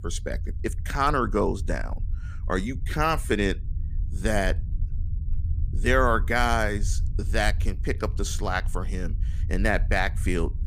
perspective? If Connor goes down, are you confident that there are guys that can pick up the slack for him, and that backfield